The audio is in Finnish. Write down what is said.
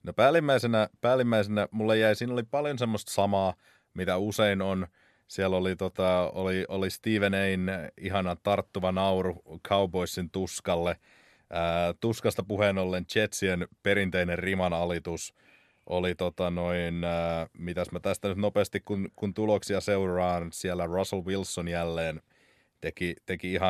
No päällimmäisenä, päällimmäisenä mulle jäi siinä oli paljon semmoista samaa mitä usein on siellä oli, tota, oli, oli Steven Ayn ihana tarttuva nauru Cowboysin tuskalle. Ää, tuskasta puheen ollen Jetsien perinteinen riman alitus oli, tota, noin, ää, mitäs mä tästä nyt nopeasti kun, kun, tuloksia seuraan, siellä Russell Wilson jälleen teki, teki